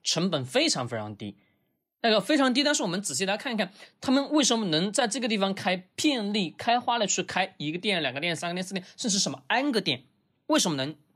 成本非常非常低，那个非常低。但是我们仔细来看一看，他们为什么能在这个地方开遍利开花的去开一个店、两个店、三个店、四个店，甚至什么安个店？为什么能